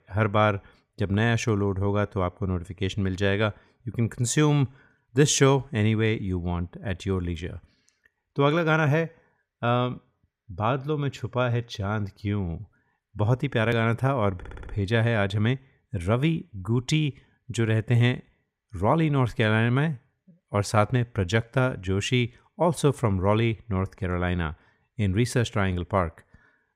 हर बार जब नया show load होगा तो आपको नोटिफिकेशन मिल जाएगा you can consume this show any way you want at your leisure तो अगला गाना है बादलों में छुपा है चांद क्यों बहुत ही प्यारा गाना था और भेजा है आज हमें रवि गूटी जो रहते हैं रॉली नॉर्थ कैरोलिना में और साथ में Prajakta Joshi also from really north Carolina in research triangle park